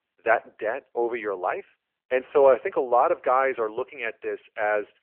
That debt over your life. And so I think a lot of guys are looking at this as